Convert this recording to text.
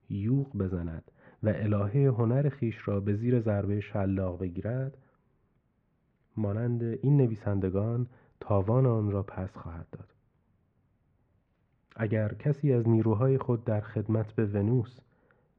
یوغ بزند و الهه هنر خیش را به زیر ضربه شلاق بگیرد مانند این نویسندگان تاوان آن را پس خواهد داد. اگر کسی از نیروهای خود در خدمت به ونوس